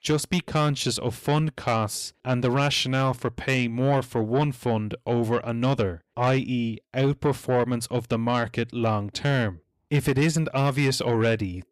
Just be conscious of fund costs and the rationale for paying more for one fund over another, i.e., outperformance of the market long term. If it isn't obvious already,